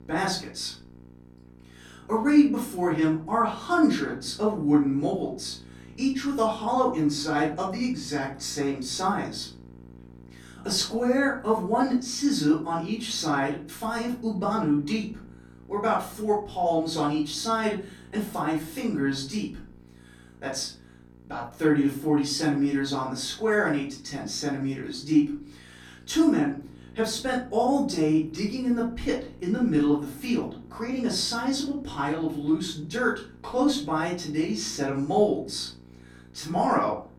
baskets. Arrayed before him are hundreds of wooden molds, each with a hollow inside of the exact same size. A square of one sizu on each side, five ubanu deep, or about four palms on each side and five fingers deep. That's about thirty to forty centimeters on the square and eight to ten centimeters deep. Two men have spent all day digging in the pit in the middle of the field, creating a sizable pile of loose dirt close by today's set of molds. Tomorrow,